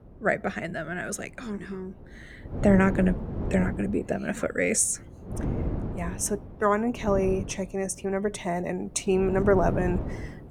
right behind them and i was like oh no they're not gonna they're not gonna beat them in a foot race yeah, so Ron and Kelly checking as team number 10 and team number eleven